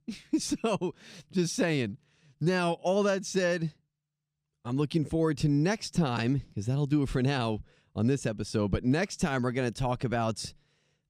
so, just saying. Now, all that said, I'm looking forward to next time because that'll do it for now on this episode. But next time, we're going to talk about